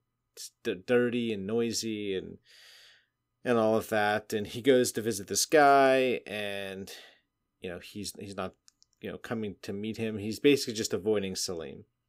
it's d- dirty and noisy and and all of that. And he goes to visit this guy, and you know he's he's not you know coming to meet him he's basically just avoiding Saleem.